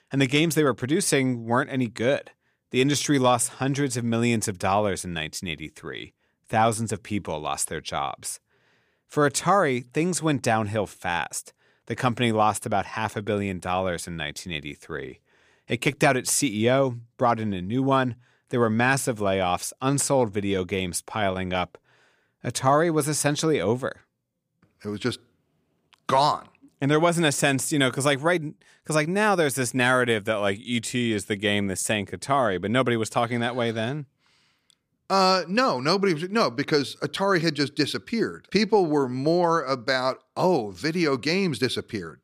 and the games they were producing weren't any good. The industry lost hundreds of millions of dollars in 1983. Thousands of people lost their jobs. For Atari, things went downhill fast. The company lost about half a billion dollars in 1983. It kicked out its CEO, brought in a new one. There were massive layoffs, unsold video games piling up. Atari was essentially over. It was just gone. And there wasn't a sense, you know, because like right cause like now there's this narrative that like E.T. is the game that sank Atari, but nobody was talking that way then. Uh, no, nobody, no, because Atari had just disappeared. People were more about, oh, video games disappeared.